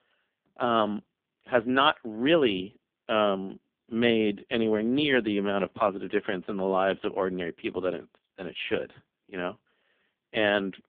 um, has not really um, made anywhere near the amount of positive difference in the lives of ordinary people that it, than it it should, you know. And